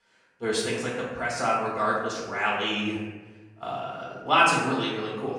there's things like the Press on Regardless Rally, uh, lots of really, really cool